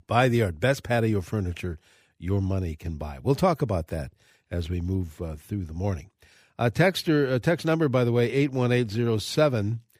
Buy the Yard, best patio furniture your money can buy. We'll talk about that as we move through the morning. A text, or a text number, by the way, 81807.